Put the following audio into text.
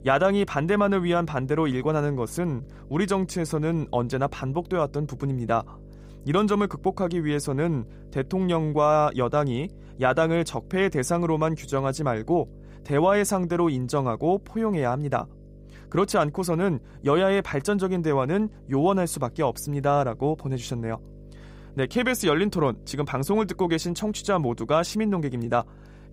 야당이 반대만을 위한 반대로 일관하는 것은 우리 정치에서는 언제나 반복되어 왔던 부분입니다. 이런 점을 극복하기 위해서는 대통령과 여당이 야당을 적폐의 대상으로만 규정하지 말고 대화의 상대로 인정하고 포용해야 합니다. 그렇지 않고서는 여야의 발전적인 대화는 요원할 수밖에 없습니다.라고 보내주셨네요. 네, KBS 열린 토론 지금 방송을 듣고 계신 청취자 모두가 시민농객입니다.